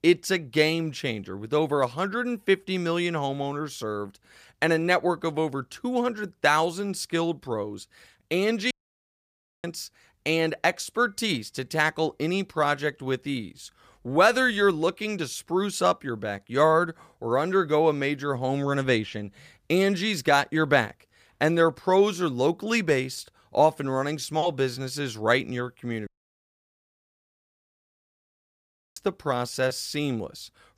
it's a game changer. With over 150 million homeowners served and a network of over 200,000 skilled pros, Angie experience and expertise to tackle any project with ease. Whether you're looking to spruce up your backyard or undergo a major home renovation, Angie's got your back. And their pros are locally based, often running small businesses right in your community. makes the process seamless.